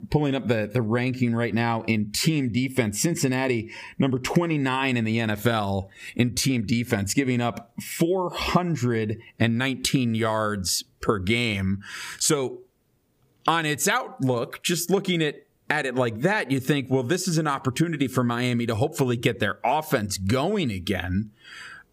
pulling up the, the ranking right now in team defense. Cincinnati number 29 in the NFL in team defense, giving up 419 yards per game. So on its outlook, just looking at, at it like that, you think, well, this is an opportunity for Miami to hopefully get their offense going again.